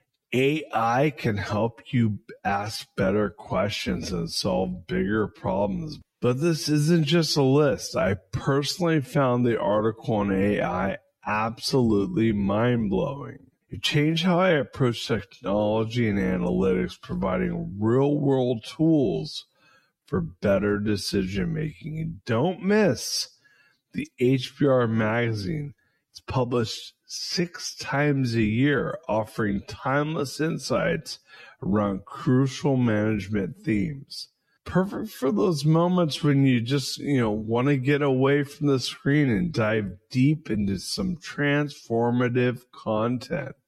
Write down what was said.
AI Can Help You Ask Better Questions and Solve Bigger Problems. But this isn't just a list. I personally found the article on AI absolutely mind blowing. It changed how I approach technology and analytics, providing real world tools for better decision making and don't miss the hbr magazine it's published six times a year offering timeless insights around crucial management themes perfect for those moments when you just you know want to get away from the screen and dive deep into some transformative content